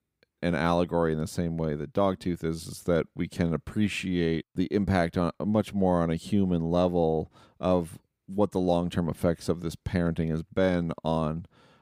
an allegory in the same way that Dogtooth is, is that we can appreciate the impact on much more on a human level of what the long-term effects of this parenting has been on